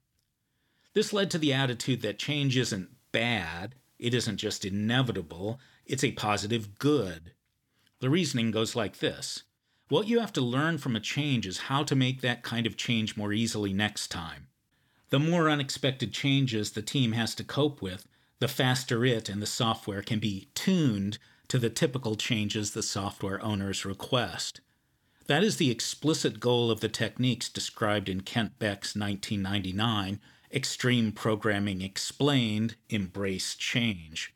This led to the attitude that change isn't bad, it isn't just inevitable, it's a positive good. The reasoning goes like this. What you have to learn from a change is how to make that kind of change more easily next time. The more unexpected changes the team has to cope with, the faster it and the software can be tuned to the typical changes the software owners request. That is the explicit goal of the techniques described in Kent Beck's 1999, Extreme Programming Explained, Embrace Change.